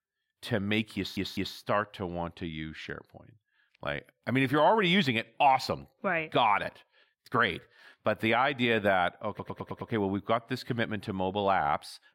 to make you start to want to use SharePoint? i mean if you're already using it awesome right got it It's great but the idea that okay well we've got this commitment to mobile apps